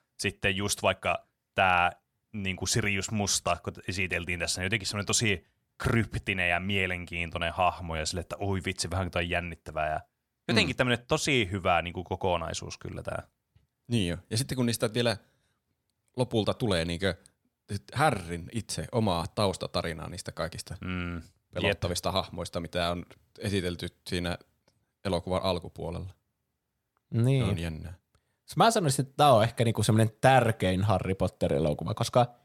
sitten just vaikka tämä niinku Sirius Musta, kun esiteltiin tässä, niin jotenkin semmoinen tosi kryptinen ja mielenkiintoinen hahmo. Ja sille, että oi vitsi, vähän jotain jännittävää. Ja mm. jotenkin tämmöinen tosi hyvä niin kokonaisuus kyllä tämä. Niin jo. Ja sitten kun niistä vielä lopulta tulee niinkö... Härrin itse omaa taustatarinaa niistä kaikista mm, pelottavista jettä. hahmoista, mitä on esitelty siinä elokuvan alkupuolella. Niin. Se on so mä sanoisin, että tämä on ehkä niinku semmoinen tärkein Harry Potter-elokuva, koska